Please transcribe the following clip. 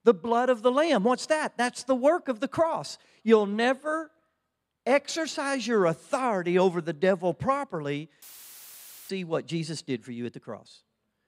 the blood of the lamb. What's that? That's the work of the cross. You'll never exercise your authority over the devil properly see what Jesus did for you at the cross.